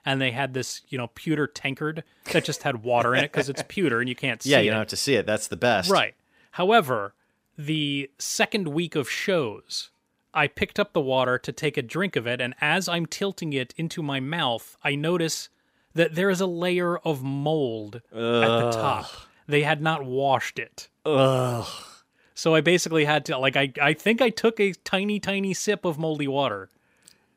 And they had this, you know, pewter tankard that just had water in it because it's pewter and you can't see it. Yeah, you it. don't have to see it. That's the best. Right. However, the second week of shows, I picked up the water to take a drink of it. And as I'm tilting it into my mouth, I notice that there is a layer of mold Ugh. at the top. They had not washed it. Ugh. So, I basically had to, like, I I think I took a tiny, tiny sip of moldy water,